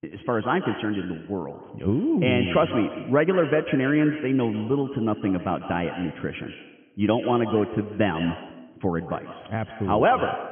As far as I'm concerned, in the world, Ooh. and trust me, regular veterinarians, they know little to nothing about diet and nutrition. You don't want to go to them for advice. absolutely. however,